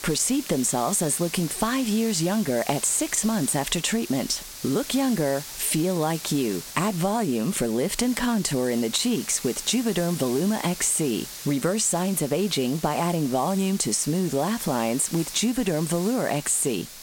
perceived themselves as looking 5 years younger at 6 months after treatment. Look younger, feel like you. Add volume for lift and contour in the cheeks with Juvederm Voluma XC. Reverse signs of aging by adding volume to smooth laugh lines with Juvederm Volure XC.